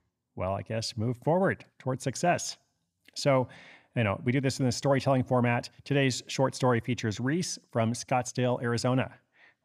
well, i guess move forward towards success. so, you know, we do this in the storytelling format. today's short story features reese from scottsdale, arizona.